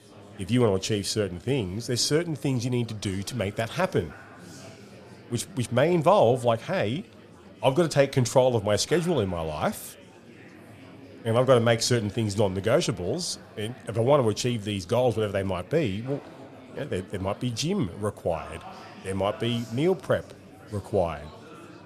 if you want to achieve certain things, there's certain things you need to do to make that happen. Mm. Which which may involve like, hey, I've got to take control of my schedule in my life and i've got to make certain things non-negotiables. and if i want to achieve these goals, whatever they might be, well, you know, there, there might be gym required. there might be meal prep required.